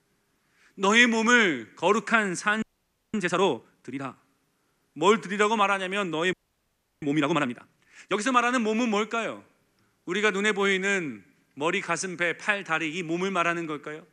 너의 몸을 거룩한 산제사로 드리라 뭘 드리라고 말하냐면 너의 몸이라고 말합니다 여기서 말하는 몸은 뭘까요? 우리가 눈에 보이는 머리, 가슴, 배, 팔, 다리 이 몸을 말하는 걸까요?